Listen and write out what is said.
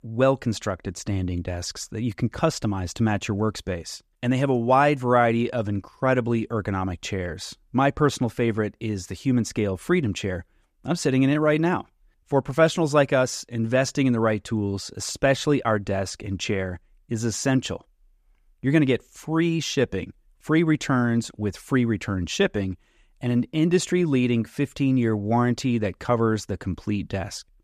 well constructed standing desks that you can customize to match your workspace. And they have a wide variety of incredibly ergonomic chairs. My personal favorite is the human scale Freedom Chair. I'm sitting in it right now. For professionals like us, investing in the right tools, especially our desk and chair, is essential. You're going to get free shipping. Free returns with free return shipping and an industry leading 15 year warranty that covers the complete desk.